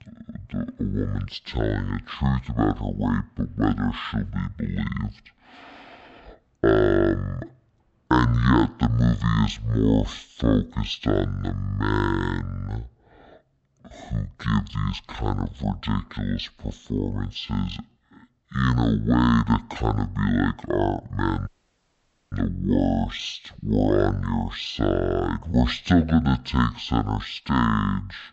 the, the, a woman's telling a truth about her rape, but whether she'll be believed. Um, and yet the movie is more focused on the men. Who give these kind of ridiculous performances in a way to kind of be like, aren't men the worst? We're on your side. We're still going to take center stage,